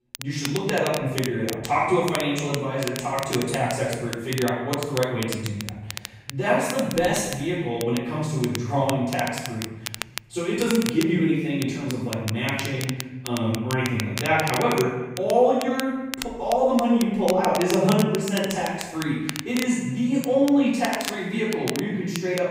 you should look that up and figure it out. Talk to a financial advisor, talk to a tax expert, figure out what's the right way to do that. That's the best vehicle when it comes to withdrawing tax free. So it doesn't give you anything in terms of like matching um, or anything like that. However, all your all the money you pull out is 100% tax free. It is the only tax free vehicle where you can straight up